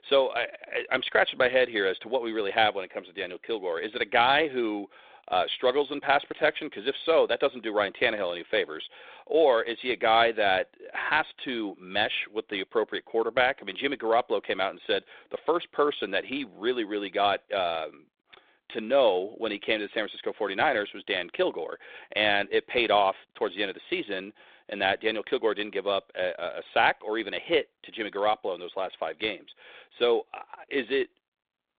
So I am scratching my head here as to what we really have when it comes to Daniel Kilgore. Is it a guy who? Uh, struggles in pass protection? Because if so, that doesn't do Ryan Tannehill any favors. Or is he a guy that has to mesh with the appropriate quarterback? I mean, Jimmy Garoppolo came out and said the first person that he really, really got um, to know when he came to the San Francisco 49ers was Dan Kilgore. And it paid off towards the end of the season in that Daniel Kilgore didn't give up a, a sack or even a hit to Jimmy Garoppolo in those last five games. So uh, is it